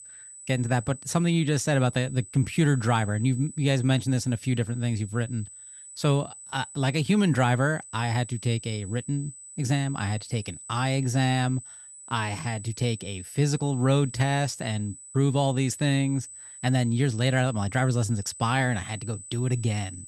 get into that. But something you just said about the the computer driver, and you you guys mentioned this in a few different things you've written. So, uh, like a human driver, I had to take a written exam, I had to take an eye exam, I had to take a physical road test and prove all these things. And then, years later, my driver's lessons expire and I had to go do it again.